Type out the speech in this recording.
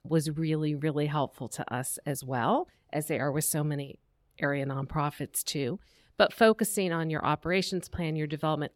was really really helpful to us as well as they are with so many area nonprofits too but focusing on your operations plan your development